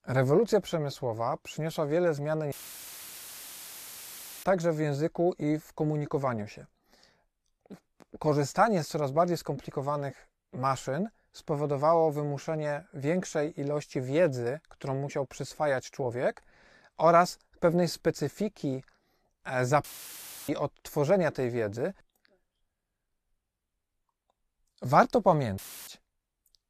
Rewolucja przemysłowa przyniosła wiele zmian nie także w języku i w komunikowaniu się. Korzystanie z coraz bardziej skomplikowanych maszyn spowodowało wymuszenie większej ilości wiedzy, którą musiał przyswajać człowiek oraz pewnej specyfiki zapisu i odtworzenia tej wiedzy. Warto pamiętać,